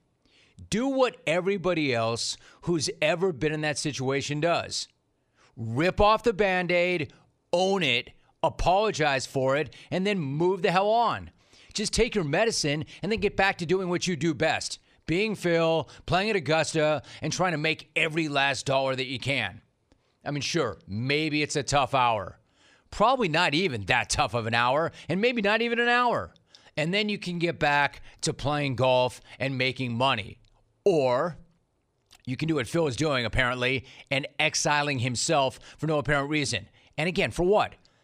Do what everybody else who's ever been in that situation does. Rip off the band aid, own it, apologize for it, and then move the hell on. Just take your medicine and then get back to doing what you do best being Phil, playing at Augusta, and trying to make every last dollar that you can. I mean, sure, maybe it's a tough hour. Probably not even that tough of an hour, and maybe not even an hour. And then you can get back to playing golf and making money or you can do what Phil is doing apparently and exiling himself for no apparent reason. And again, for what?